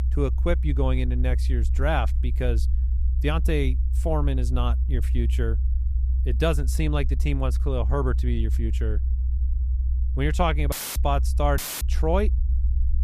to equip you going into next year's draft because Deontay Foreman is not your future. It doesn't seem like the team wants Khalil Herbert to be your future. When you're talking about spot start, Detroit